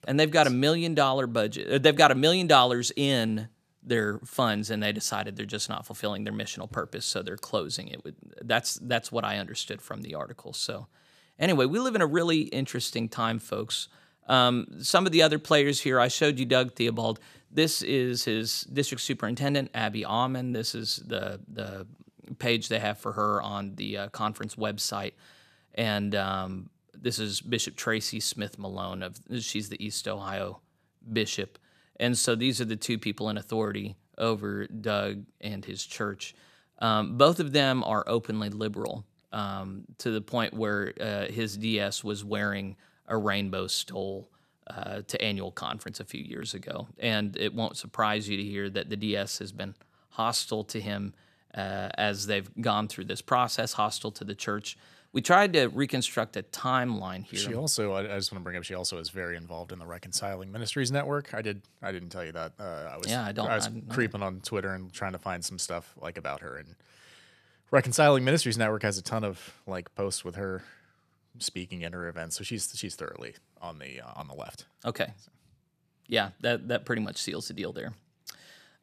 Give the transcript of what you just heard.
and they've got a million dollar budget. Uh, they've got a million dollars in their funds, and they decided they're just not fulfilling their missional purpose, so they're closing it. That's that's what I understood from the article. So. Anyway, we live in a really interesting time, folks. Um, some of the other players here, I showed you Doug Theobald. This is his district superintendent, Abby Ahman. This is the, the page they have for her on the uh, conference website. And um, this is Bishop Tracy Smith Malone of she's the East Ohio Bishop. And so these are the two people in authority over Doug and his church. Um, both of them are openly liberal. Um, to the point where uh, his ds was wearing a rainbow stole uh, to annual conference a few years ago and it won't surprise you to hear that the ds has been hostile to him uh, as they've gone through this process hostile to the church we tried to reconstruct a timeline here she also i just want to bring up she also is very involved in the reconciling ministries network i did i didn't tell you that uh, I, was, yeah, I, don't, I was i was creeping on twitter and trying to find some stuff like about her and reconciling ministries network has a ton of like posts with her speaking at her events so she's she's thoroughly on the uh, on the left okay so. yeah that, that pretty much seals the deal there